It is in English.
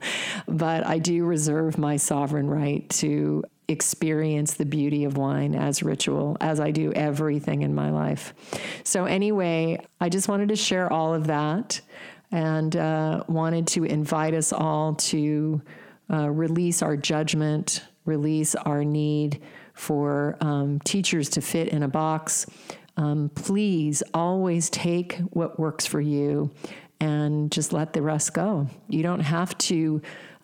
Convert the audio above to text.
but i do reserve my sovereign right to Experience the beauty of wine as ritual, as I do everything in my life. So, anyway, I just wanted to share all of that and uh, wanted to invite us all to uh, release our judgment, release our need for um, teachers to fit in a box. Um, please always take what works for you and just let the rest go. You don't have to